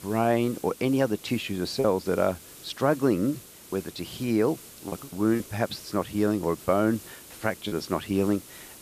brain or any other tissues or cells that are struggling whether to heal like a wound, perhaps it's not healing, or a bone fracture that's not healing,